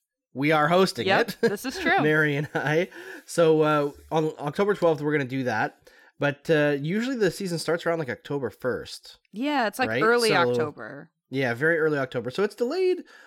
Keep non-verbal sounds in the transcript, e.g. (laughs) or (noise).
we are hosting yep, it. Yep. This is true. (laughs) Mary and I. So uh, on October 12th, we're going to do that. But uh, usually the season starts around like October 1st. Yeah, it's like right? early so- October. Yeah, very early October. So it's delayed